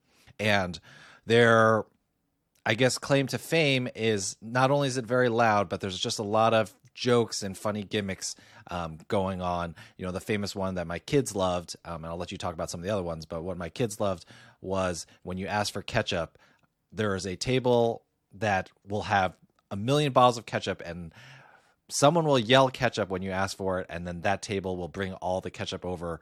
and their i guess claim to fame is not only is it very loud but there's just a lot of Jokes and funny gimmicks um, going on. You know, the famous one that my kids loved, um, and I'll let you talk about some of the other ones, but what my kids loved was when you ask for ketchup, there is a table that will have a million bottles of ketchup, and someone will yell ketchup when you ask for it, and then that table will bring all the ketchup over